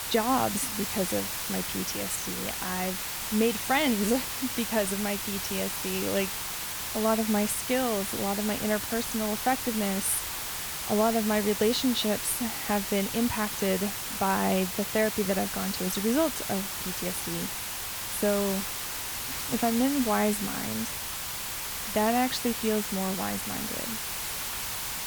jobs because of my PTSD. I've made friends because of my PTSD. Like, a lot of my skills, a lot of my interpersonal effectiveness, a lot of my relationships have been impacted by the therapy that I've gone to as a result of PTSD. So, if I'm in Wise Mind, that actually feels more wise-minded.